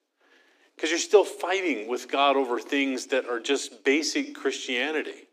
because you're still fighting with god over things that are just basic christianity